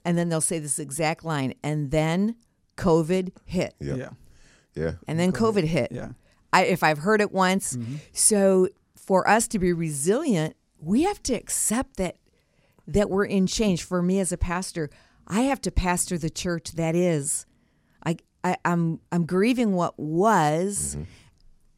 and then they'll say this exact line and then covid hit yeah yeah and yeah. then COVID, covid hit yeah I, if i've heard it once mm-hmm. so for us to be resilient we have to accept that that we're in change. For me, as a pastor, I have to pastor the church that is. I, I I'm I'm grieving what was, mm-hmm.